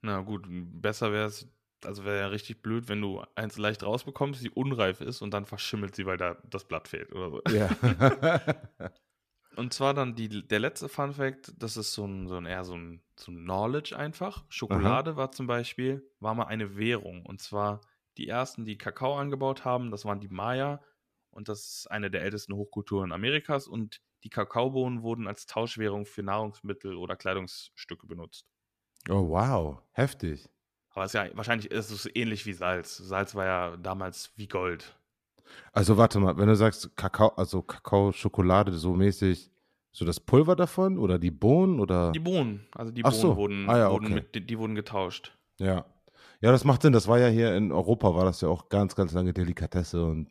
Na gut, besser wäre es. Also wäre ja richtig blöd, wenn du eins leicht rausbekommst, die unreif ist und dann verschimmelt sie, weil da das Blatt fehlt oder so. yeah. Und zwar dann die, der letzte Fun Fact, das ist so ein, so ein eher so ein, so ein Knowledge einfach. Schokolade Aha. war zum Beispiel, war mal eine Währung. Und zwar die ersten, die Kakao angebaut haben, das waren die Maya und das ist eine der ältesten Hochkulturen Amerikas. Und die Kakaobohnen wurden als Tauschwährung für Nahrungsmittel oder Kleidungsstücke benutzt. Ja. Oh wow, heftig. Aber es ist ja, wahrscheinlich ist es ähnlich wie Salz. Salz war ja damals wie Gold. Also warte mal, wenn du sagst, Kakao, also Kakao-Schokolade, so mäßig, so das Pulver davon oder die Bohnen oder? Die Bohnen, also die Bohnen so. wurden, ah ja, okay. wurden mit, die, die wurden getauscht. Ja, ja, das macht Sinn, das war ja hier in Europa, war das ja auch ganz, ganz lange Delikatesse und